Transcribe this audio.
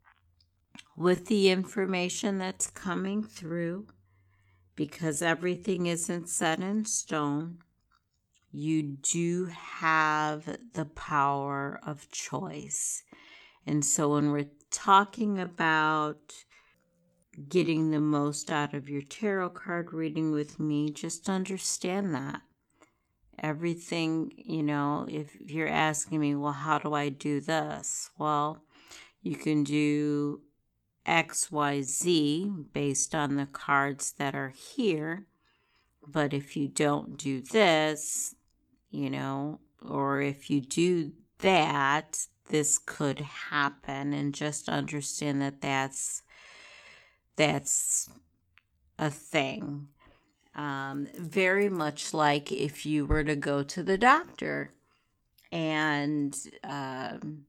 with the information that's coming through because everything isn't set in stone you do have the power of choice and so when we're talking about getting the most out of your tarot card reading with me just understand that everything you know if you're asking me well how do i do this well you can do xyz based on the cards that are here but if you don't do this you know or if you do that this could happen and just understand that that's that's a thing um, very much like if you were to go to the doctor and uh,